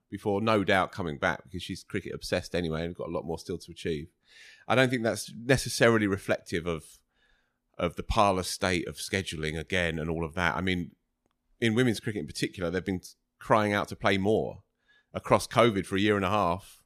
before, no doubt, coming back because she's cricket obsessed anyway and got a lot more still to achieve. I don't think that's necessarily reflective of. Of the parlour state of scheduling again and all of that. I mean, in women's cricket in particular, they've been t- crying out to play more across COVID for a year and a half